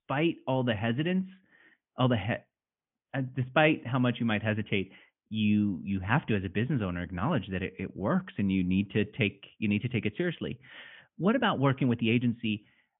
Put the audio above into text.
all the hesitance all the he- despite how much you might hesitate you you have to as a business owner acknowledge that it, it works and you need to take you need to take it seriously. What about working with the agency?